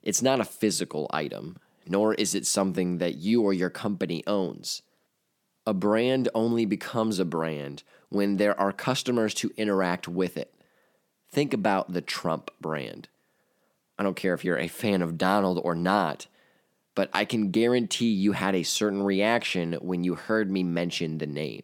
It's not a physical item, nor is it something that you or your company owns. A brand only becomes a brand when there are customers to interact with it. Think about the Trump brand. I don't care if you're a fan of Donald or not, but I can guarantee you had a certain reaction when you heard me mention the